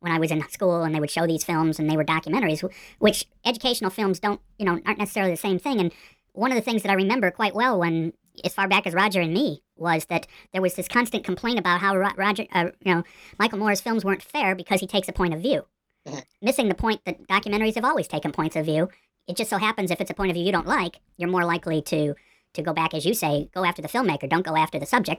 when I was in school," and they would show these films, and they were documentaries, which educational films don't, you know, aren't necessarily the same thing. And one of the things that I remember quite well, when as far back as Roger and me, was that there was this constant complaint about how Roger, uh, you know. Michael Moore's films weren't fair because he takes a point of view. Mm-hmm. Missing the point that documentaries have always taken points of view. It just so happens if it's a point of view you don't like, you're more likely to to go back as you say, go after the filmmaker, don't go after the